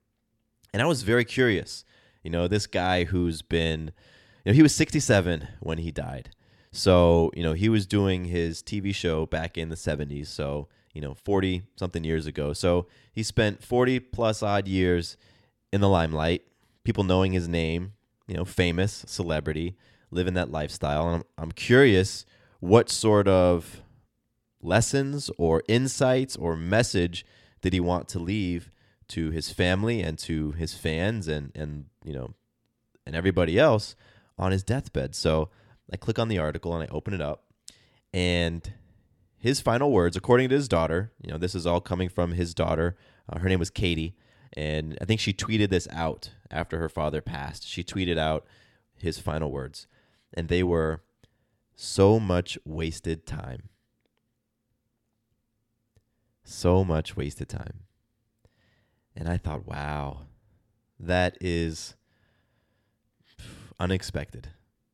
and i was very curious you know this guy who's been you know he was 67 when he died so you know he was doing his tv show back in the 70s so you know 40 something years ago so he spent 40 plus odd years in the limelight People knowing his name, you know, famous celebrity, living that lifestyle, and I'm I'm curious, what sort of lessons or insights or message did he want to leave to his family and to his fans and and you know, and everybody else on his deathbed? So I click on the article and I open it up, and his final words, according to his daughter, you know, this is all coming from his daughter. Uh, Her name was Katie. And I think she tweeted this out after her father passed. She tweeted out his final words. And they were so much wasted time. So much wasted time. And I thought, wow, that is unexpected.